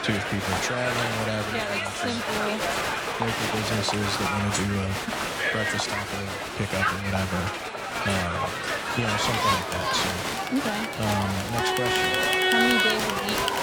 to if people are traveling whatever yeah you like know, for, simple Local businesses that want to do a breakfast taco pickup or whatever, um, you know, something like that. So, okay. Um, next question How many days a week